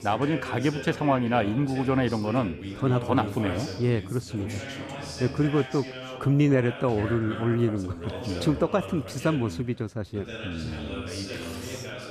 나머지는 가계 부채 상황이나 인구 구조나 이런 거는 더 나쁘네요. 더 나쁘네요. 예 그렇습니다. 예. 그리고 또 금리 내렸다 오르 는 올리는 거 예. 지금 똑같은 비슷한 모습이죠 사실. 음. 음.